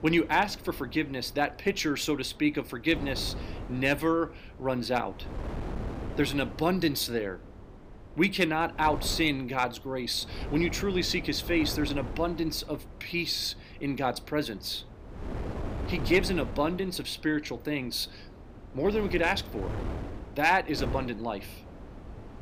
when you ask for forgiveness that pitcher so to speak of forgiveness never runs out there's an abundance there we cannot out sin god's grace when you truly seek his face there's an abundance of peace in god's presence he gives an abundance of spiritual things more than we could ask for that is abundant life